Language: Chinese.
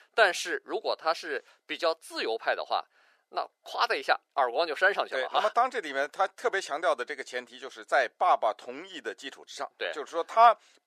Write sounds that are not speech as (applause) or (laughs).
(laughs) 但是如果他是比较自由派的话，那咵的一下，耳光就扇上去了、啊。那么，当这里面他特别强调的这个前提，就是在爸爸同意的基础之上对，就是说他